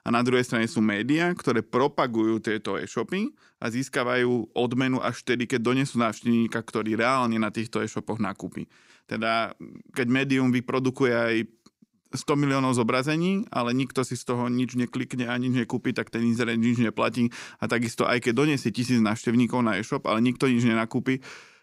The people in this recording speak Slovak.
A na druhej strane sú médiá, ktoré propagujú tieto e-shopy a získavajú odmenu až vtedy, keď donesú návštevníka, ktorý reálne na týchto e-shopoch nakúpi. Teda keď médium vyprodukuje aj 100 miliónov zobrazení, ale nikto si z toho nič neklikne ani nič nekúpi, tak ten internet nič neplatí. A takisto aj keď doniesie tisíc návštevníkov na, na e-shop, ale nikto nič nenakúpi,